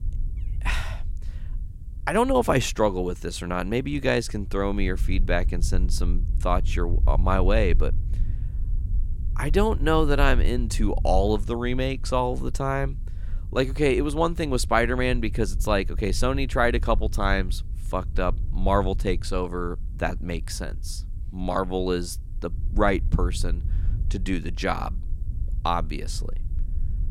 I don't know if I struggle with this or not. Maybe you guys can throw me your feedback and send some thoughts your my way, but I don't know that I'm into all of the remakes all the time. Like okay, it was one thing with Spider-Man because it's like okay, Sony tried a couple times, fucked up. Marvel takes over, that makes sense. Marvel is the right person to do the job, obviously.